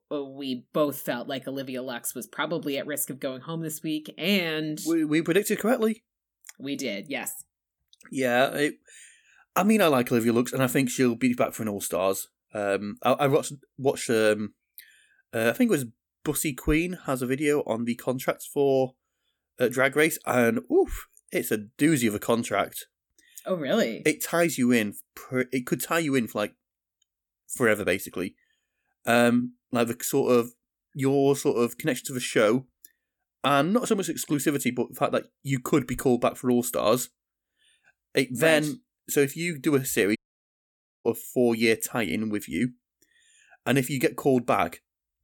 we both felt like Olivia Lux was probably at risk of going home this week, and we we predicted correctly. We did, yes, yeah. It, I mean, I like Olivia Lux, and I think she'll be back for an All Stars. Um, I watched I watched. Watch, um, uh, I think it was. Bussy Queen has a video on the contracts for Drag Race, and oof, it's a doozy of a contract. Oh, really? It ties you in. It could tie you in for like forever, basically. Um, like the sort of your sort of connection to the show, and not so much exclusivity, but the fact that you could be called back for All Stars. It right. then, so if you do a series, sort of four-year tie-in with you, and if you get called back